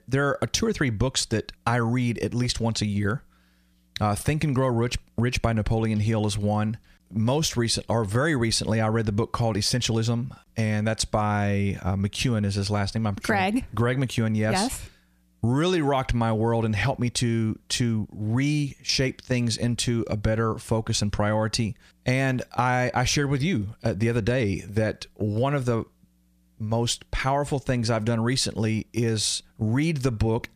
there are two or three books that I read at least once a year. Uh, Think and Grow Rich Rich by Napoleon Hill is one. Most recent or very recently, I read the book called Essentialism, and that's by uh, McEwen is his last name. Craig Greg. Sure. Greg McEwen, yes. yes, really rocked my world and helped me to to reshape things into a better focus and priority. And I I shared with you the other day that one of the most powerful things I've done recently is read the book